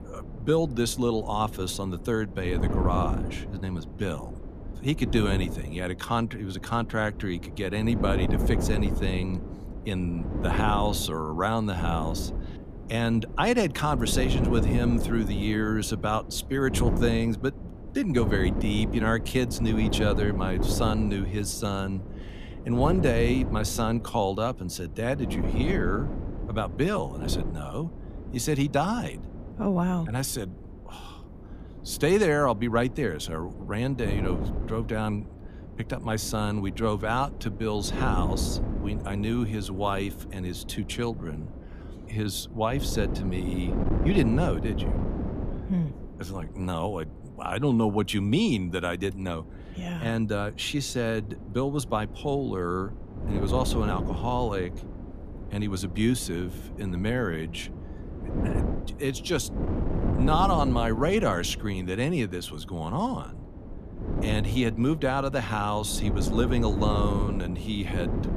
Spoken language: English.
build this little office on the third bay of the garage. His name was Bill. He could do anything. He had a con- He was a contractor. He could get anybody to fix anything in the house or around the house. And I had had conversations with him through the years about spiritual things, but didn't go very deep. You know, our kids knew each other. My son knew his son. And one day, my son called up and said, "Dad, did you hear about Bill?" And I said, "No." He said, "He died." Oh wow! And I said. Oh. Stay there. I'll be right there. So I ran. down, you know, drove down, picked up my son. We drove out to Bill's house. We, I knew his wife and his two children. His wife said to me, "You didn't know, did you?" Hmm. I was like, "No, I, I don't know what you mean that I didn't know." Yeah. And uh, she said, "Bill was bipolar, and he was also an alcoholic, and he was abusive in the marriage." It's just not on my radar screen that any of this was going on and he had moved out of the house he was living alone and he had